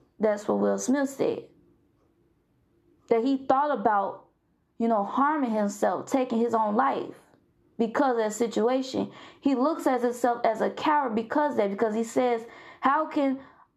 That's what Will Smith said. That he thought about. You know, harming himself, taking his own life because of that situation. He looks at himself as a coward because of that, because he says, How can